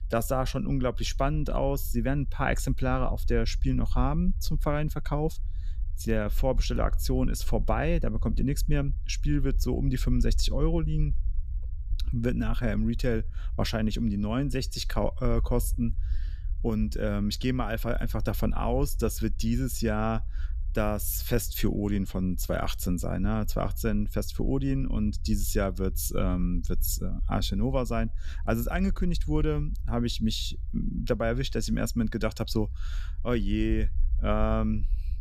das sah schon unglaublich spannend aus. Sie werden ein paar Exemplare auf der Spiel noch haben zum Vereinverkauf. Die Vorbestelleraktion aktion ist vorbei, da bekommt ihr nichts mehr. Das Spiel wird so um die 65 Euro liegen, wird nachher im Retail wahrscheinlich um die 69 kosten. Und ähm, ich gehe mal einfach davon aus, dass wir dieses Jahr. Das Fest für Odin von 2018 sein. Ne? 2018 Fest für Odin und dieses Jahr wird es Arche sein. Als es angekündigt wurde, habe ich mich dabei erwischt, dass ich im ersten Moment gedacht habe: so, oh je, ähm,